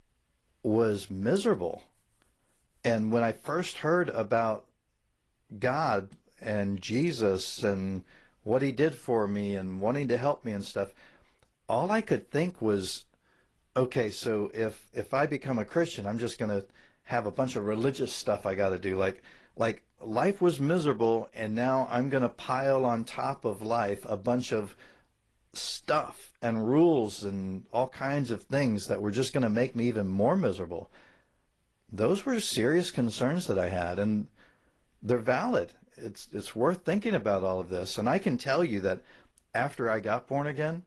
was miserable and when i first heard about god and jesus and what he did for me and wanting to help me and stuff all i could think was okay so if if i become a christian i'm just going to have a bunch of religious stuff i got to do like like life was miserable, and now I'm going to pile on top of life a bunch of stuff and rules and all kinds of things that were just going to make me even more miserable. Those were serious concerns that I had, and they're valid. It's, it's worth thinking about all of this. And I can tell you that after I got born again,